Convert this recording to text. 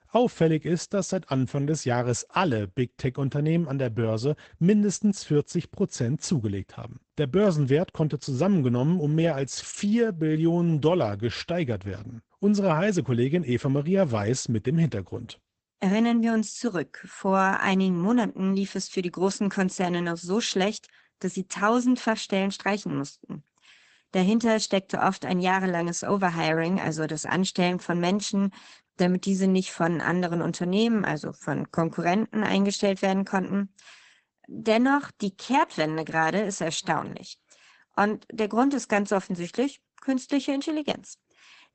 Auffällig ist, dass seit Anfang des Jahres alle Big Tech Unternehmen an der Börse mindestens 40 Prozent zugelegt haben. Der Börsenwert konnte zusammengenommen um mehr als 4 Billionen Dollar gesteigert werden. Unsere heise Kollegin Eva-Maria Weiß mit dem Hintergrund. Erinnern wir uns zurück. Vor einigen Monaten lief es für die großen Konzerne noch so schlecht, dass sie tausendfach Stellen streichen mussten. Dahinter steckte oft ein jahrelanges Overhiring, also das Anstellen von Menschen, damit diese nicht von anderen Unternehmen, also von Konkurrenten eingestellt werden konnten. Dennoch, die Kehrtwende gerade ist erstaunlich. Und der Grund ist ganz offensichtlich künstliche Intelligenz.